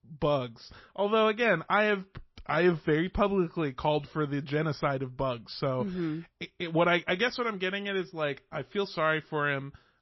bugs. Although again, I have I have very publicly called for the genocide of bugs. So, mm-hmm. it, it, what I, I guess what I'm getting at is like I feel sorry for him.